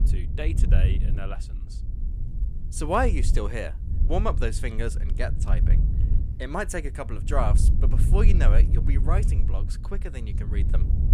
to day to day in their lessons. So why are you still here? Warm up those fingers and get typing. It might take a couple of drafts, but before you know it, you'll be writing blogs quicker than you can read them.